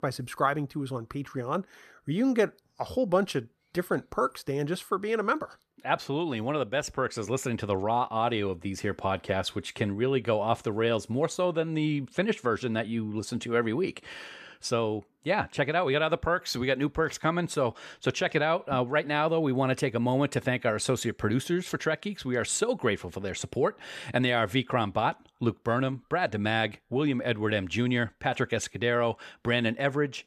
by subscribing to us on Patreon, where you can get a whole bunch of different perks, Dan, just for being a member. Absolutely. One of the best perks is listening to the raw audio of these here podcasts, which can really go off the rails more so than the finished version that you listen to every week. So yeah, check it out. We got other perks. We got new perks coming. So so check it out. Uh, right now though, we want to take a moment to thank our associate producers for Trek Geeks. We are so grateful for their support, and they are Vikram Bot, Luke Burnham, Brad DeMag, William Edward M. Jr., Patrick Escadero, Brandon Everidge,